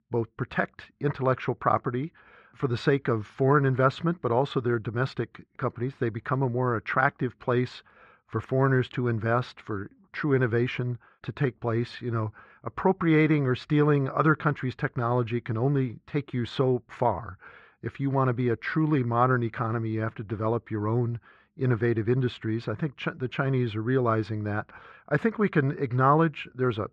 both protect intellectual property for the sake of foreign investment but also their domestic companies they become a more attractive place for foreigners to invest for true innovation to take place you know appropriating or stealing other countries technology can only take you so far if you want to be a truly modern economy you have to develop your own innovative industries i think Ch- the chinese are realizing that i think we can acknowledge there's a,